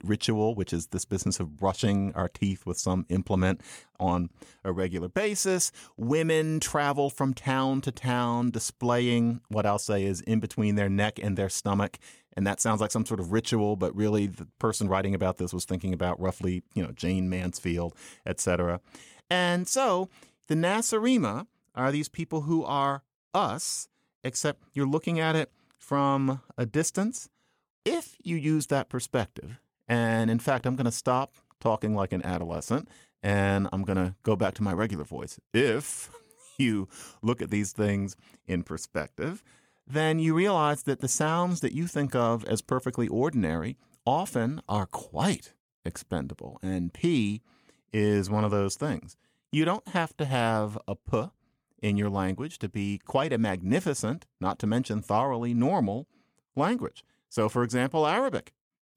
ritual, which is this business of brushing our teeth with some implement on a regular basis. Women travel from town to town displaying what I'll say is in between their neck and their stomach. And that sounds like some sort of ritual, but really the person writing about this was thinking about roughly, you know, Jane Mansfield, et cetera. And so the Nasarima are these people who are us, except you're looking at it from a distance. If you use that perspective, and in fact, I'm going to stop talking like an adolescent and I'm going to go back to my regular voice. If you look at these things in perspective, then you realize that the sounds that you think of as perfectly ordinary often are quite expendable. And P is one of those things. You don't have to have a p in your language to be quite a magnificent, not to mention thoroughly normal language. So for example, Arabic.